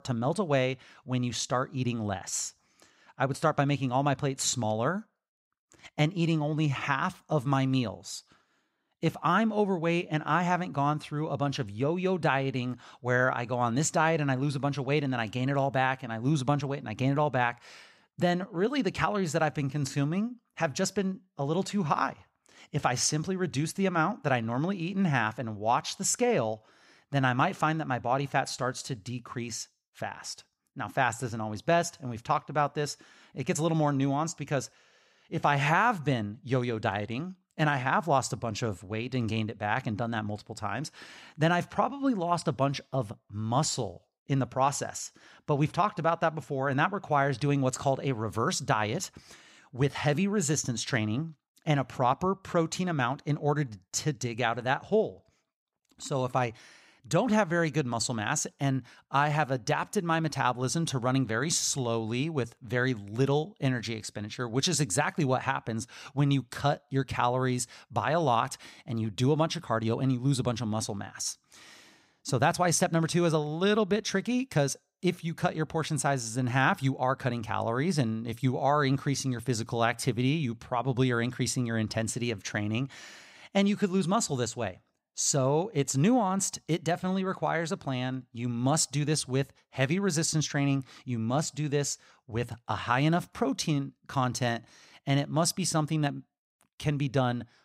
to melt away when you start eating less. I would start by making all my plates smaller and eating only half of my meals. If I'm overweight and I haven't gone through a bunch of yo yo dieting where I go on this diet and I lose a bunch of weight and then I gain it all back and I lose a bunch of weight and I gain it all back, then really the calories that I've been consuming have just been a little too high. If I simply reduce the amount that I normally eat in half and watch the scale, then I might find that my body fat starts to decrease fast. Now, fast isn't always best, and we've talked about this. It gets a little more nuanced because if I have been yo yo dieting, and I have lost a bunch of weight and gained it back and done that multiple times, then I've probably lost a bunch of muscle in the process. But we've talked about that before, and that requires doing what's called a reverse diet with heavy resistance training and a proper protein amount in order to dig out of that hole. So if I, don't have very good muscle mass. And I have adapted my metabolism to running very slowly with very little energy expenditure, which is exactly what happens when you cut your calories by a lot and you do a bunch of cardio and you lose a bunch of muscle mass. So that's why step number two is a little bit tricky because if you cut your portion sizes in half, you are cutting calories. And if you are increasing your physical activity, you probably are increasing your intensity of training and you could lose muscle this way. So it's nuanced, it definitely requires a plan. You must do this with heavy resistance training, you must do this with a high enough protein content, and it must be something that can be done